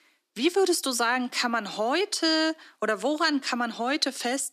wie würdest du sagen kann man heute oder woran kann man heute